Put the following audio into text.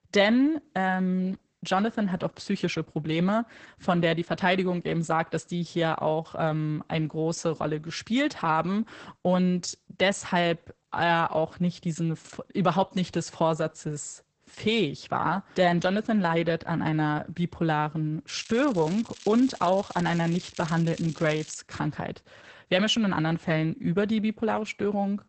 denn ähm, jonathan hat auch psychische probleme von der die verteidigung eben sagt dass die hier auch ähm, eine große rolle gespielt haben und deshalb er auch nicht diesen überhaupt nicht des vorsatzes fähig war. Denn Jonathan leidet an einer bipolaren Störung und auch an einer nicht behandelten Graves-Krankheit. Wir haben ja schon in anderen Fällen über die bipolare Störung